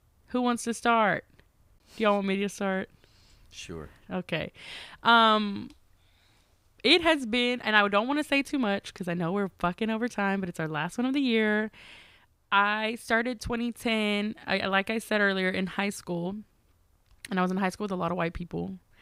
Who wants to start? y'all want me to start sure okay um it has been and i don't want to say too much because i know we're fucking over time but it's our last one of the year i started 2010 I, like i said earlier in high school and i was in high school with a lot of white people